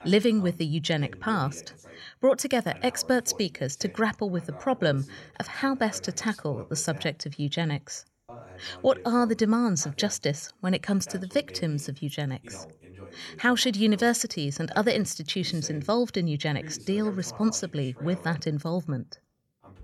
Living with the Eugenic Past, Brought together expert speakers to grapple with the problem of how best to tackle the subject of eugenics. What are the demands of justice when it comes to the victims of eugenics? How should universities and other institutions involved in eugenics deal responsibly with that involvement?